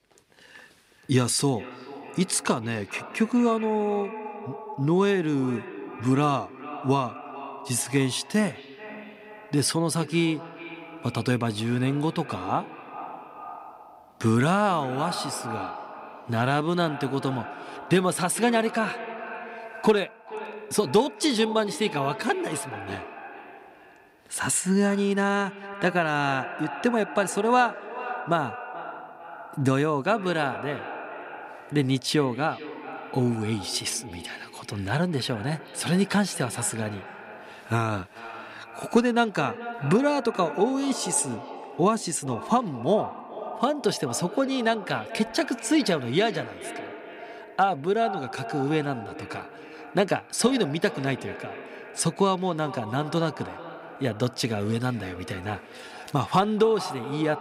いや、そう。いつかね、結局、あの、ノエル、ブラーは実現して、で、その先、まあ、例えば10年後とか、ブラーオアシスが並ぶなんてことも、でもさすがにあれか。これ、そう、どっち順番にしていいかわかんないですもんね。さすがになだから、言ってもやっぱりそれは、まあ、あ土曜がブラーで、で、日曜がオーエイシスみたいなことになるんでしょうね。それに関してはさすがにああ。ここでなんか、ブラーとかオーエイシス、オアシスのファンも、ファンとしてもそこになんか決着ついちゃうの嫌じゃないですか。ああ、ブラーのが格上なんだとか、なんかそういうの見たくないというか、そこはもうなんかなんとなくで。いや、どっちが上なんだよ、みたいな。まあ、ファン同士で言い合